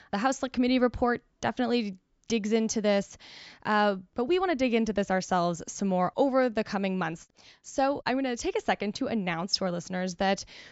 The House Select Committee report definitely digs into this uh, but we want to dig into this ourselves some more over the coming months so i'm going to take a second to announce to our listeners that